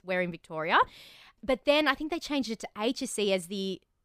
we're in victoria but then i think they changed it to hsc as the,